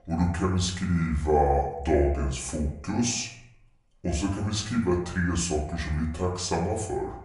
Och då kan vi skriva dagens fokus. Och så kan vi skriva tre saker som vi är tacksamma för.